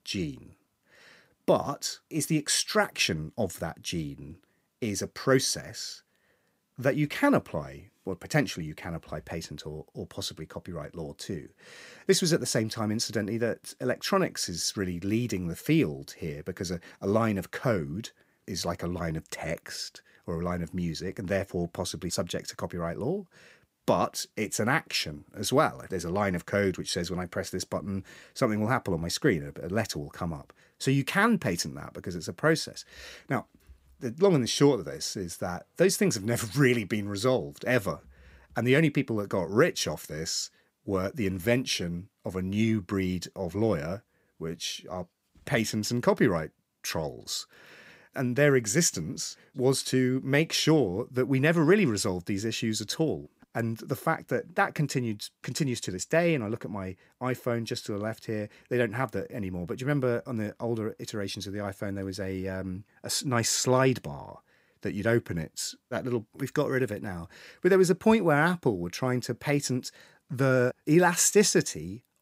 gene. But is the extraction of that gene is a process that you can apply well potentially you can apply patent or or possibly copyright law too this was at the same time incidentally that electronics is really leading the field here because a, a line of code is like a line of text or a line of music and therefore possibly subject to copyright law but it's an action as well there's a line of code which says when i press this button something will happen on my screen a letter will come up so you can patent that because it's a process now the long and the short of this is that those things have never really been resolved, ever. And the only people that got rich off this were the invention of a new breed of lawyer, which are patents and copyright trolls. And their existence was to make sure that we never really resolved these issues at all and the fact that that continued continues to this day and i look at my iphone just to the left here they don't have that anymore but do you remember on the older iterations of the iphone there was a um, a nice slide bar that you'd open it that little we've got rid of it now but there was a point where apple were trying to patent the elasticity